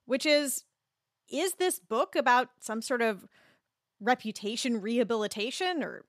which is Is this book about some sort of reputation rehabilitation or